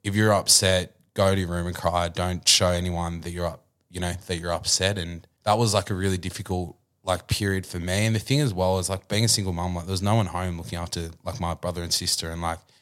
If you're upset, go to your room and cry. Don't show anyone that you're up. You know that you're upset. And that was like a really difficult like period for me. And the thing as well is like being a single mum. Like there was no one home looking after like my brother and sister. And like